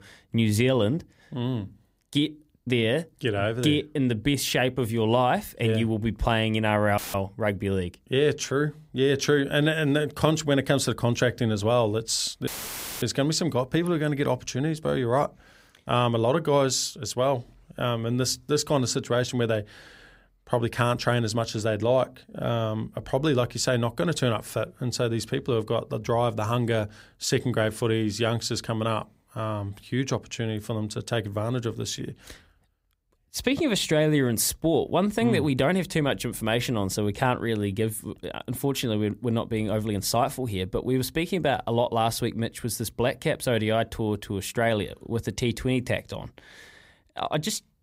New Zealand, mm. get. There, get, over get there. in the best shape of your life and yeah. you will be playing in RL rugby league. Yeah, true. Yeah, true. And and the, when it comes to the contracting as well, it's, there's going to be some people who are going to get opportunities, bro. You're right. Um, a lot of guys as well. Um, in this, this kind of situation where they probably can't train as much as they'd like, um, are probably, like you say, not going to turn up fit. And so these people who have got the drive, the hunger, second grade footies, youngsters coming up, um, huge opportunity for them to take advantage of this year. Speaking of Australia and sport, one thing mm. that we don't have too much information on, so we can't really give... Unfortunately, we're, we're not being overly insightful here, but we were speaking about a lot last week, Mitch, was this Black Caps ODI tour to Australia with the T20 tacked on. I just